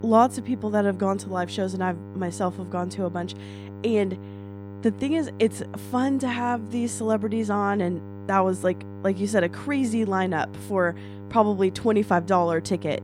lots of people that have gone to live shows, and I myself have gone to a bunch. And the thing is, it's fun to have these celebrities on. And that was like, like you said, a crazy lineup for probably $25 ticket